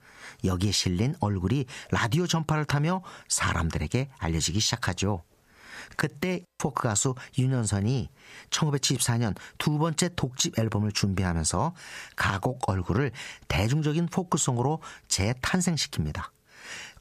여기에 실린 얼굴이 라디오 전파를 타며 사람들에게 알려지기 시작하죠. 그때 포크가수 윤현선이 1974년 두 번째 독집 앨범을 준비하면서 가곡 얼굴을 대중적인 포크송으로 재탄생시킵니다.